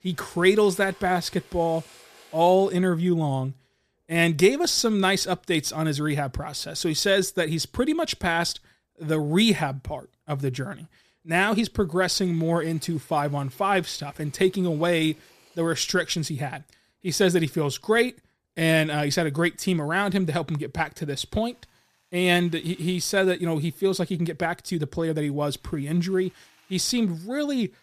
He cradles that basketball all interview long, and gave us some nice updates on his rehab process. So he says that he's pretty much past the rehab part of the journey. Now he's progressing more into five-on-five stuff and taking away the restrictions he had. He says that he feels great, and uh, he's had a great team around him to help him get back to this point. And he, he said that you know he feels like he can get back to the player that he was pre-injury. He seemed really.